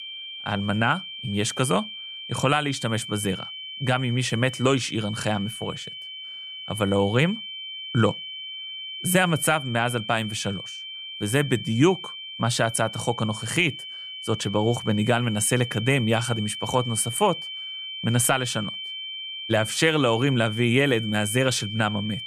האלמנה, אם יש כזו, יכולה להשתמש בזרע, גם אם מי שמת לא השאיר הנחיה מפורשת. אבל להורים, לא. זה המצב מאז 2003, וזה בדיוק מה שהצעת החוק הנוכחית, זאת שברוך בן יגאל מנסה לקדם יחד עם משפחות נוספות, מנסה לשנות. לאפשר להורים להביא ילד מהזרע של בנם